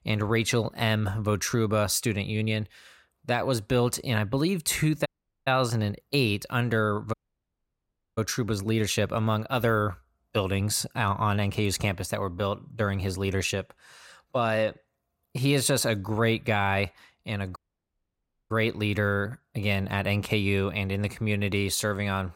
and Rachel M. Votruba Student Union. That was built in, I believe, 2008 under Votruba's leadership, among other buildings out on NKU's campus that were built during his leadership. But he is just a great guy and a great leader, again, at NKU and in the community, serving on